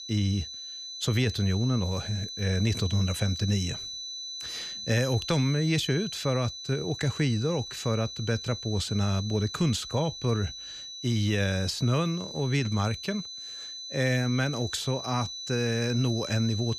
i Sovjetunionen då, 1959. Och De ger sig ut för att åka skidor och för att bättra på sina både kunskaper i snön och vildmarken, men också att nå en nivå